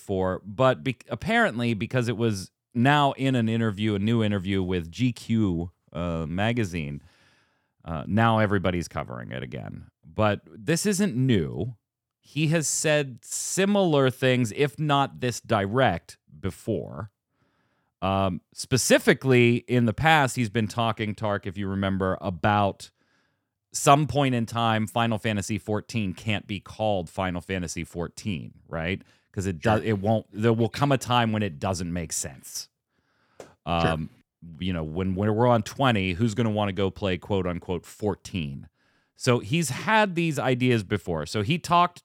but apparently, because it was now in an interview, a new interview with GQ uh, magazine, uh, now everybody's covering it again. But this isn't new. He has said similar things, if not this direct, before. Um, specifically in the past he's been talking tark if you remember about some point in time final fantasy xiv can't be called final fantasy xiv right because it sure. does it won't there will come a time when it doesn't make sense um, sure. you know when, when we're on 20 who's going to want to go play quote unquote 14 so he's had these ideas before so he talked